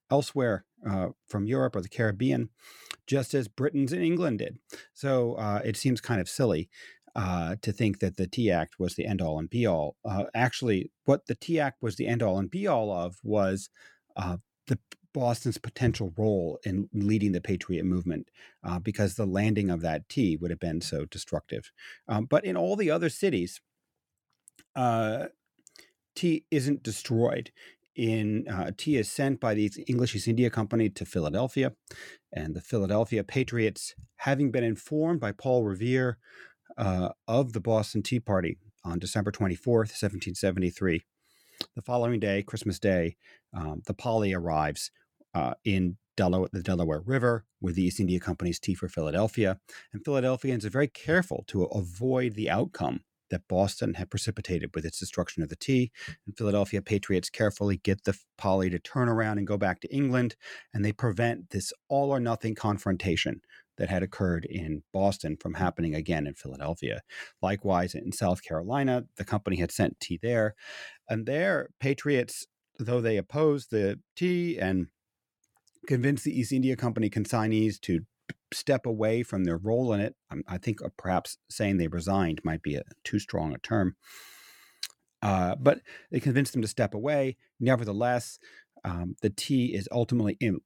elsewhere, uh, from Europe or the Caribbean, just as Britons in England did. So uh, it seems kind of silly. Uh, to think that the Tea Act was the end all and be all. Uh, actually, what the Tea Act was the end all and be all of was uh, the Boston's potential role in leading the Patriot movement, uh, because the landing of that tea would have been so destructive. Um, but in all the other cities, uh, tea isn't destroyed. In uh, tea is sent by the English East India Company to Philadelphia, and the Philadelphia Patriots, having been informed by Paul Revere. Uh, of the Boston Tea Party on December twenty fourth, seventeen seventy three, the following day, Christmas Day, um, the Polly arrives uh, in Delaware, the Delaware River with the East India Company's tea for Philadelphia, and Philadelphians are very careful to avoid the outcome that Boston had precipitated with its destruction of the tea. And Philadelphia patriots carefully get the Polly to turn around and go back to England, and they prevent this all or nothing confrontation. That had occurred in Boston from happening again in Philadelphia. Likewise, in South Carolina, the company had sent tea there, and there, patriots, though they opposed the tea, and convinced the East India Company consignees to step away from their role in it. I think perhaps saying they resigned might be a too strong a term, uh, but they convinced them to step away. Nevertheless, um, the tea is ultimately in.